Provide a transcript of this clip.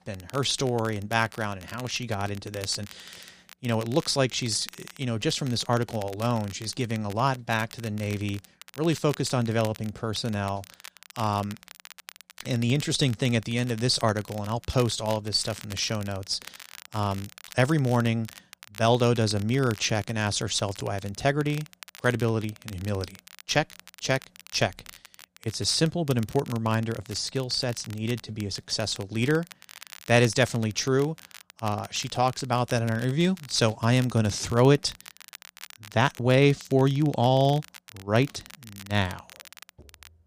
and her story and background and how she got into this. And, you know, it looks like she's, you know, just from this article alone, she's giving a lot back to the Navy, really focused on developing personnel. Um, and the interesting thing at the end of this article, and I'll post all of this stuff in the show notes, um, every morning, Beldo does a mirror check and asks herself, Do I have integrity, credibility, and humility? Check, check, check. It's a simple but important reminder of the skill sets needed to be a successful leader. That is definitely true. Uh, she talks about that in an interview. So I am going to throw it that way for you all right now.